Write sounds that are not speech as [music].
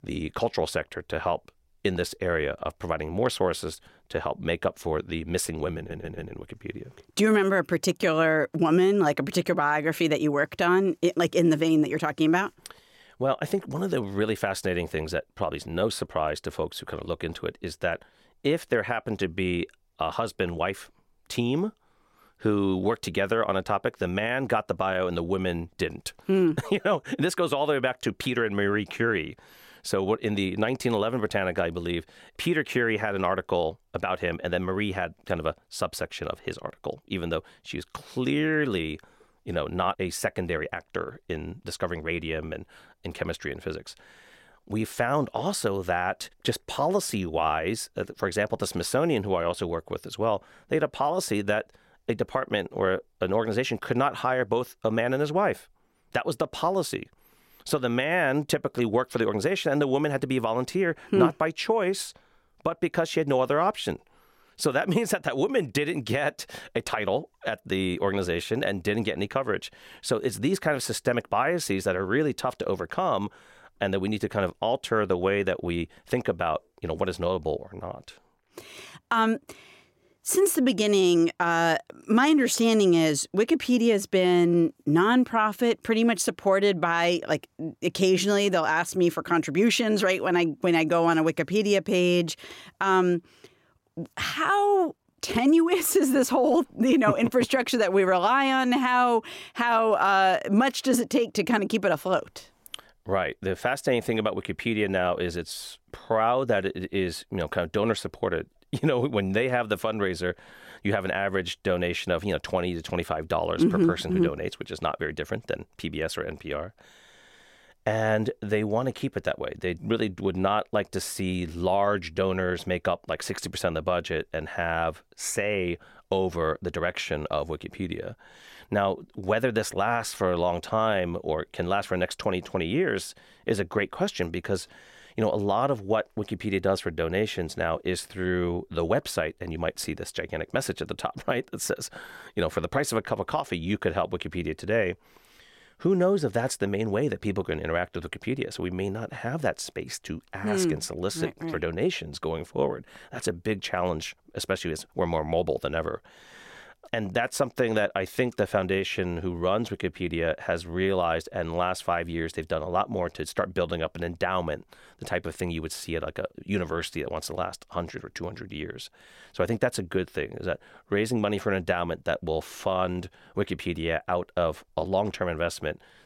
the cultural sector to help in this area of providing more sources to help make up for the missing women in Wikipedia. Do you remember a particular woman, like a particular biography that you worked on, like in the vein that you're talking about? Well, I think one of the really fascinating things that probably is no surprise to folks who kind of look into it is that if there happened to be a husband-wife team. Who worked together on a topic? The man got the bio, and the woman didn't. Hmm. [laughs] you know, and this goes all the way back to Peter and Marie Curie. So, in the 1911 Britannica, I believe Peter Curie had an article about him, and then Marie had kind of a subsection of his article, even though she's clearly, you know, not a secondary actor in discovering radium and in chemistry and physics. We found also that just policy-wise, for example, the Smithsonian, who I also work with as well, they had a policy that a department or an organization could not hire both a man and his wife that was the policy so the man typically worked for the organization and the woman had to be a volunteer hmm. not by choice but because she had no other option so that means that that woman didn't get a title at the organization and didn't get any coverage so it's these kind of systemic biases that are really tough to overcome and that we need to kind of alter the way that we think about you know what is notable or not um since the beginning, uh, my understanding is Wikipedia has been nonprofit, pretty much supported by like occasionally they'll ask me for contributions. Right when I when I go on a Wikipedia page, um, how tenuous is this whole you know infrastructure [laughs] that we rely on? How how uh, much does it take to kind of keep it afloat? Right, the fascinating thing about Wikipedia now is it's proud that it is you know kind of donor supported you know when they have the fundraiser you have an average donation of you know 20 to 25 dollars mm-hmm, per person who mm-hmm. donates which is not very different than PBS or NPR and they want to keep it that way they really would not like to see large donors make up like 60% of the budget and have say over the direction of wikipedia now whether this lasts for a long time or can last for the next 20 20 years is a great question because You know, a lot of what Wikipedia does for donations now is through the website, and you might see this gigantic message at the top, right? That says, you know, for the price of a cup of coffee, you could help Wikipedia today. Who knows if that's the main way that people can interact with Wikipedia? So we may not have that space to ask Mm. and solicit for donations going forward. That's a big challenge, especially as we're more mobile than ever. And that's something that I think the foundation who runs Wikipedia has realized. And in the last five years, they've done a lot more to start building up an endowment, the type of thing you would see at like a university that wants to last hundred or two hundred years. So I think that's a good thing. Is that raising money for an endowment that will fund Wikipedia out of a long term investment